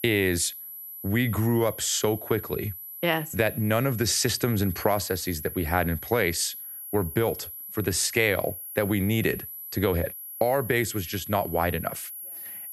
is we grew up so quickly yes. that none of the systems and processes that we had in place were built for the scale. That we needed to go ahead. Our base was just not wide enough. Yeah.